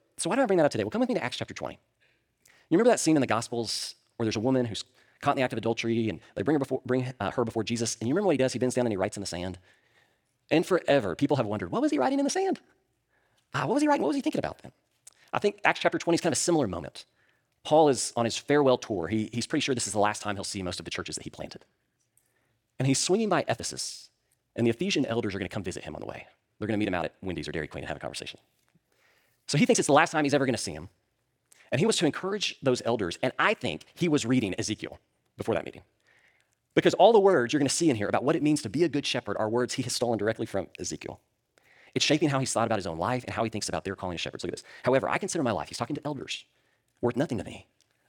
so why do I bring that up today? Well, come with me to Acts chapter 20. You remember that scene in the Gospels where there's a woman who's Caught in the act of adultery, and they bring, her before, bring uh, her before Jesus. And you remember what he does? He bends down and he writes in the sand. And forever, people have wondered what was he writing in the sand? Ah, what was he writing? What was he thinking about then? I think Acts chapter 20 is kind of a similar moment. Paul is on his farewell tour. He, he's pretty sure this is the last time he'll see most of the churches that he planted. And he's swinging by Ephesus, and the Ephesian elders are going to come visit him on the way. They're going to meet him out at Wendy's or Dairy Queen and have a conversation. So he thinks it's the last time he's ever going to see him. And he was to encourage those elders, and I think he was reading Ezekiel before that meeting. Because all the words you're going to see in here about what it means to be a good shepherd are words he has stolen directly from Ezekiel. It's shaping how he's thought about his own life and how he thinks about their calling as shepherds. Look at this. However, I consider my life, he's talking to elders, worth nothing to me.